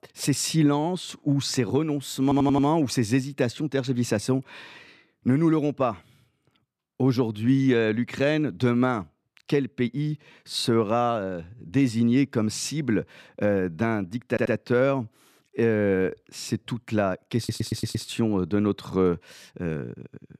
ces silences ou ces renoncements ou ces hésitations, tergiversations Ne nous, nous l'aurons pas. Aujourd'hui l'Ukraine, demain quel pays sera désigné comme cible d'un dictateur C'est toute la question de notre